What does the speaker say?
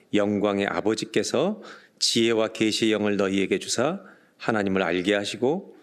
영광의 아버지께서 지혜와 개시의 영을 너희에게 주사 하나님을 알게 하시고